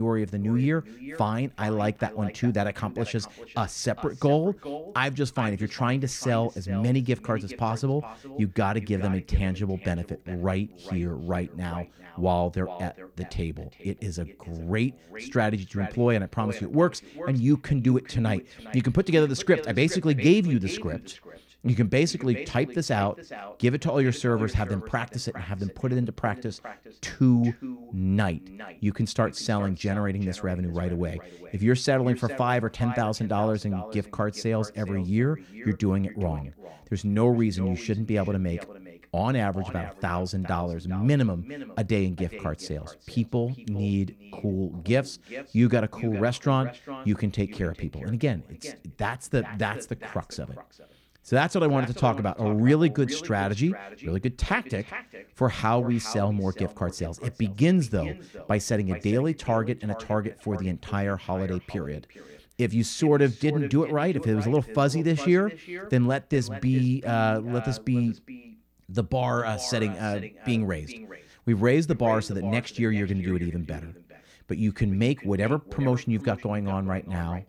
of the new year fine i like that one too that accomplishes a separate goal i'm just fine if you're trying to sell as many gift cards as possible you got to give them a tangible benefit right here right now while they're at The table. It is a great strategy to employ, and I promise you, it works. And you can do it tonight. You can put together the script. I basically gave you the script. You can basically type this out, give it to all your servers, have them practice it, and have them put it into practice tonight. You can start selling, generating this revenue right away. If you're settling for five or ten thousand dollars in gift card sales every year, you're doing it wrong. There's no reason you shouldn't be able to make. On average, about a thousand dollars minimum a day in gift card sales. People need cool gifts. You got a cool restaurant. You can take care of people. And again, it's that's the that's the crux of it. So that's what I wanted to talk about. A really good strategy, really good tactic for how we sell more gift card sales. It begins though by setting a daily target and a target for the entire holiday period. If you sort of didn't do it right, if it was a little fuzzy this year, then let this be. Uh, let this be. The bar uh, setting uh, being raised. We've raised the bar so that next year you're going to do it even better. But you can make whatever promotion you've got going on right now,